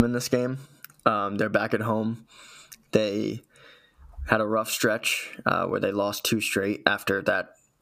in this game. Um, they're back at home. They had a rough stretch uh, where they lost two straight after that